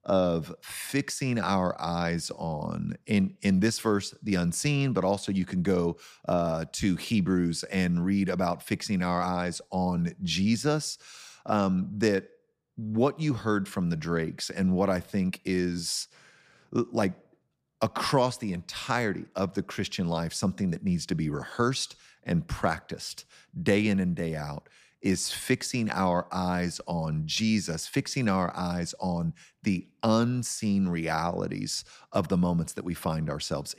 of fixing our eyes on in in this verse the unseen but also you can go uh to hebrews and read about fixing our eyes on jesus um that what you heard from the Drakes, and what I think is like across the entirety of the Christian life, something that needs to be rehearsed and practiced day in and day out is fixing our eyes on Jesus fixing our eyes on the unseen realities of the moments that we find ourselves